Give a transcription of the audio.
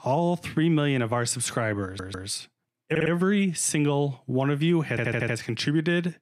all 3 million of our subscribers. Every single one of you has contributed